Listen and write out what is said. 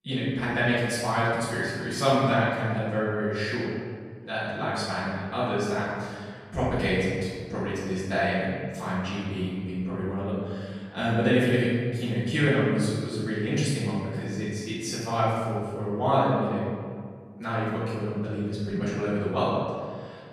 you know, pandemic-inspired conspiracy theories, some that kind of had a very, very short uh, lifespan and others that propagated probably to this day. I mean, 5G being being probably one of them. Um but then if you look at, you know, QAnon was was a really interesting one because it's it survived for for a while and you know now you've got QAnon believers pretty much all over the world